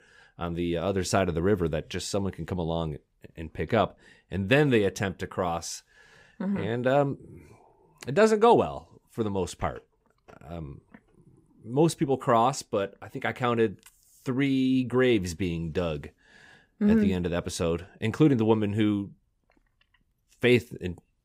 on the other side of the river that just someone can come along and pick up, and then they attempt to cross, mm-hmm. and um, it doesn't go well for the most part. Um, most people cross, but I think I counted three graves being dug mm-hmm. at the end of the episode, including the woman who Faith